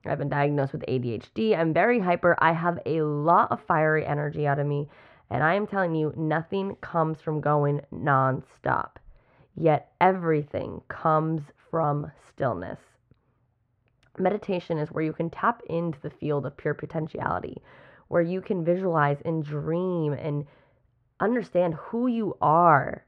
i've been diagnosed with adhd i'm very hyper i have a lot of fiery energy out of me and I am telling you, nothing comes from going nonstop, yet everything comes from stillness. Meditation is where you can tap into the field of pure potentiality, where you can visualize and dream and understand who you are,